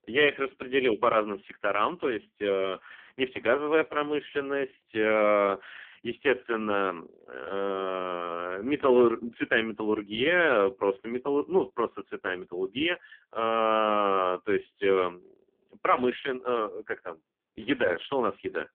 Я их распределил по разным секторам, то есть э, нефтегазовая промышленность, э, естественно э, металлург, цветная металлургия, просто металлург, ну просто цветная металлургия, э, то есть э, промышлен, э, как там еда, что у нас еда,